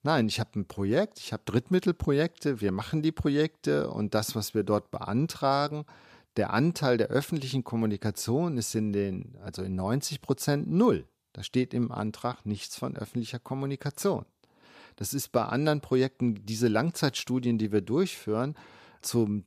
Nein, ich habe ein Projekt, ich habe Drittmittelprojekte, wir machen die Projekte und das, was wir dort beantragen, der Anteil der öffentlichen Kommunikation ist in den, also in 90 Prozent null. Da steht im Antrag nichts von öffentlicher Kommunikation. Das ist bei anderen Projekten, diese Langzeitstudien, die wir durchführen, zum